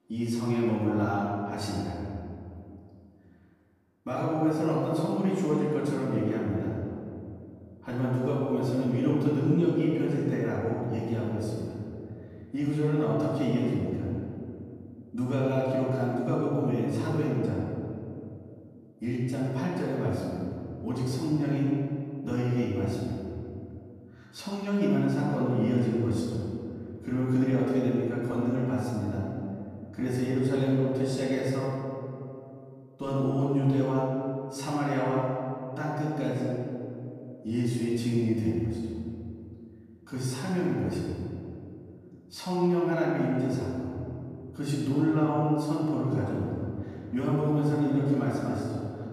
이 성에 머물라 하시니라. 마가복음에서는 어떤 선물이 주어질 것처럼 얘기합니다. 하지만 누가복음에서는 위로부터 능력이 입혀질 때라고 얘기하고 있습니다. 이 구절은 어떻게 이어집니까? 누가가 기록한 누가복음 외에 사도행전 1장 8절의 말씀입니다. 오직 성령이 너에게 임하시면 성령이 임하는 사건으로 이어지는 것이죠. 그러면 그들이 어떻게 됩니까? 권능을 받습니다. 그래서 예루살렘으로부터 시작해서 또한 온 유대와 사마리아와 땅끝까지 예수의 증인이 되는 것이죠. 그것이 사명인 것입니다. 성령 하나님의 임제 사건. 그것이 놀라운 선포를 가져옵니다. 요한복음에서는 이렇게 말씀하시죠.